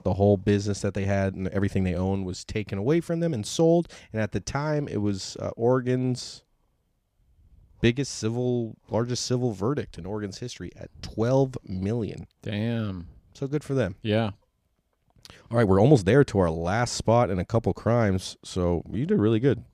The whole business that they had and everything they owned was taken away from them and sold. And at the time, it was uh, organs biggest civil largest civil verdict in oregon's history at 12 million damn so good for them yeah all right we're almost there to our last spot in a couple crimes so you did really good